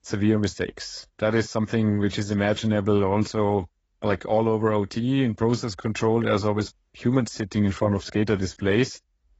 Severe mistakes. That is something which is imaginable also, like all over OT in process control. There's always humans sitting in front of skater displays.